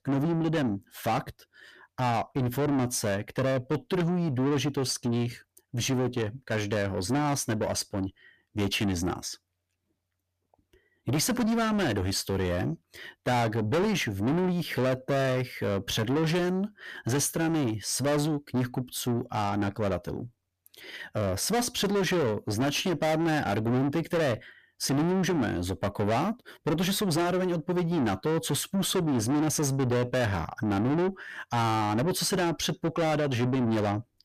k novým lidem fakt a informace, které podtrhují důležitost knih v životě každého z nás nebo aspoň většiny z nás. Když se podíváme do historie, tak byl již v minulých letech předložen ze strany svazu knihkupců a nakladatelů. Svaz předložil značně pádné argumenty, které si nyní můžeme zopakovat, protože jsou zároveň odpovědí na to, co způsobí změna sazby DPH na nulu a nebo co se dá předpokládat, že by měla